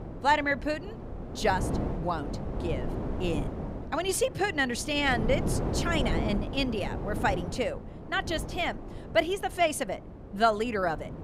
Vladimir Putin just won't give in. And when you see Putin understand, it's China and India we're fighting too. Not just him, but he's the face of it, the leader of it.